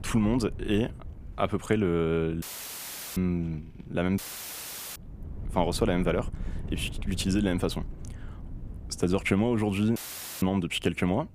tout le monde ait à peu près le, mêmes, la même Enfin, on reçoit la même valeur, et puis l'utiliser de la même façon. C'est-à-dire que moi, aujourd'hui, suis membre depuis quelques mois,